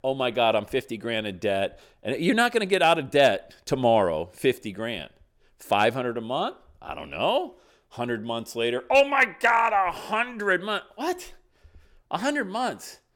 oh my God, I'm 50 grand in debt. And you're not gonna get out of debt tomorrow, 50 grand. 500 a month? I don't know. 100 months later? Oh my God, a 100 months? What? 100 months?